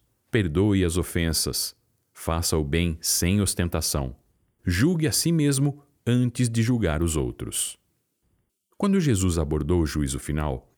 Perdoe as ofensas. Faça o bem sem ostentação. Julgue a si mesmo antes de julgar os outros. Quando Jesus abordou o juízo final,